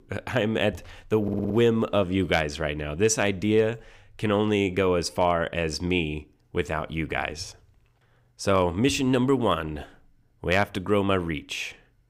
i'm at the whim of you guys right now this idea can only go as far as me without you guys so mission number one we have to grow my reach